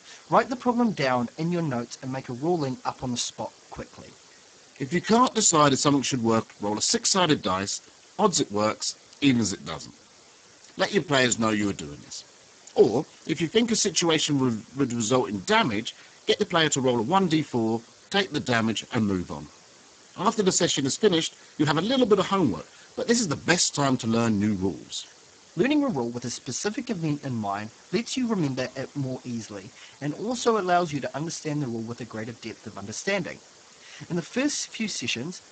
write the problem down in your notes and make a ruling up on the spot quickly if you can't decide if something should work roll a six-sided dice odds it works even as it doesn't let your players know you are doing this or, if you think a situation would result in damage, get the player to roll a 1d4, take the damage, and move on. After the session is finished, you'll have a little bit of homework, but this is the best time to learn new rules. Learning a rule with a specific event in mind lets you remember it more easily, and also allows you to understand the rule with a greater depth of understanding. In the first few sessions,